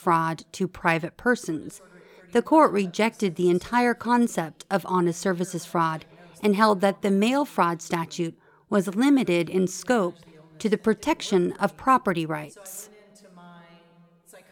fraud to private persons, the court rejected the entire concept of honest services fraud and held that the mail fraud statute. Was limited in scope to the protection of property rights.